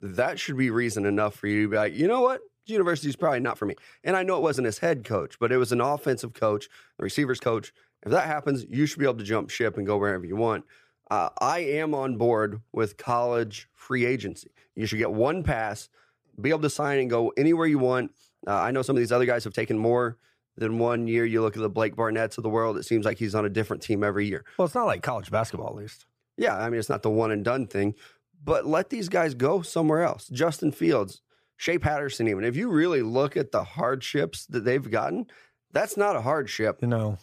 That should be reason enough for you to be like, you know what? University is probably not for me. And I know it wasn't his head coach, but it was an offensive coach, the receivers coach. If that happens, you should be able to jump ship and go wherever you want. Uh, I am on board with college free agency. You should get one pass, be able to sign and go anywhere you want. Uh, I know some of these other guys have taken more than one year. You look at the Blake Barnetts of the world; it seems like he's on a different team every year. Well, it's not like college basketball, at least. Yeah, I mean it's not the one and done thing. But let these guys go somewhere else. Justin Fields, Shea Patterson, even if you really look at the hardships that they've gotten. That's not a hardship. No.